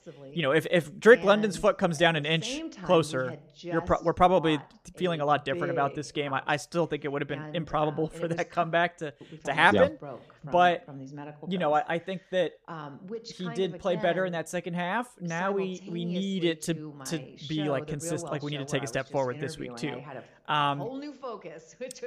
You know, if if Drake London's foot comes down an inch closer, you're pro- we're probably feeling a lot different about this game. I, I still think it would have been improbable for that comeback to to happen, yeah. but you know, I, I think that he did play better in that second half. Now we we need it to to be like consist Like we need to take a step forward this week too. Um,